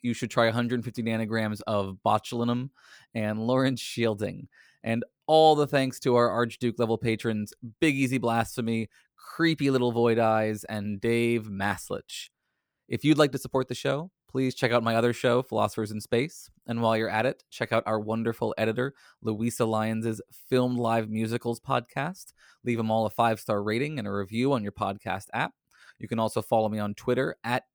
You should try 150 nanograms of botulinum. And Lawrence Shielding and all the thanks to our Archduke level patrons, Big Easy Blasphemy, Creepy Little Void Eyes, and Dave Maslich. If you'd like to support the show, please check out my other show, Philosophers in Space. And while you're at it, check out our wonderful editor, Louisa Lyons' Film Live Musicals podcast. Leave them all a five star rating and a review on your podcast app. You can also follow me on Twitter at